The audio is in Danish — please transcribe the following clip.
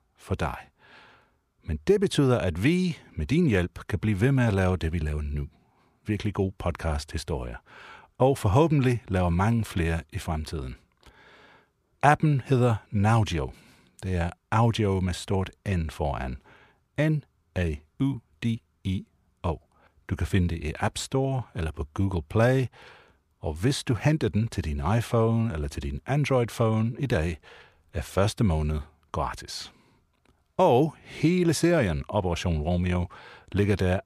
for dig. Men det betyder, at vi med din hjælp kan blive ved med at lave det, vi laver nu. Virkelig god podcast-historie. Og forhåbentlig laver mange flere i fremtiden. Appen hedder Naudio. Det er audio med stort N foran. n a u d i o Du kan finde det i App Store eller på Google Play. Og hvis du henter den til din iPhone eller til din Android-phone i dag, er første måned gratis. Og hele serien Operation Romeo ligger der